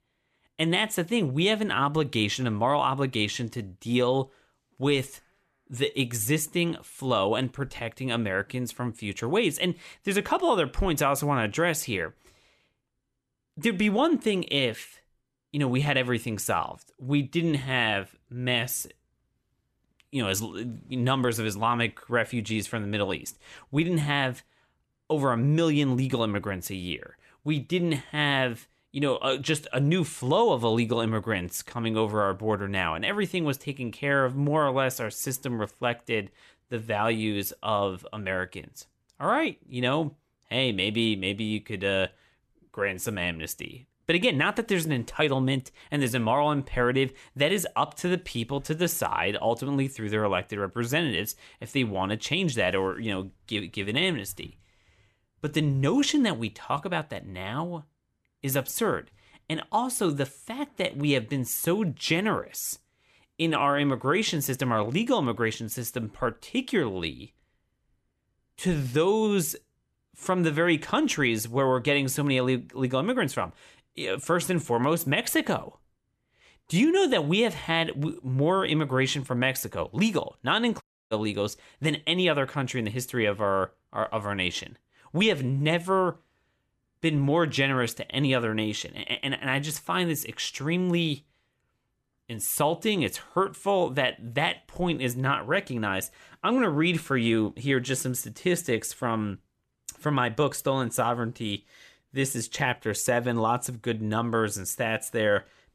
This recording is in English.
and that's the thing we have an obligation a moral obligation to deal with the existing flow and protecting americans from future waves and there's a couple other points i also want to address here There'd be one thing if, you know, we had everything solved. We didn't have mass, you know, as numbers of Islamic refugees from the Middle East. We didn't have over a million legal immigrants a year. We didn't have, you know, a, just a new flow of illegal immigrants coming over our border now. And everything was taken care of. More or less, our system reflected the values of Americans. All right, you know, hey, maybe, maybe you could, uh, Grant some amnesty. But again, not that there's an entitlement and there's a moral imperative, that is up to the people to decide, ultimately, through their elected representatives, if they want to change that or, you know, give give an amnesty. But the notion that we talk about that now is absurd. And also the fact that we have been so generous in our immigration system, our legal immigration system, particularly to those from the very countries where we're getting so many illegal immigrants from first and foremost mexico do you know that we have had more immigration from mexico legal not including the illegals than any other country in the history of our, our of our nation we have never been more generous to any other nation and, and and i just find this extremely insulting it's hurtful that that point is not recognized i'm going to read for you here just some statistics from from my book, Stolen Sovereignty. This is chapter seven. Lots of good numbers and stats there.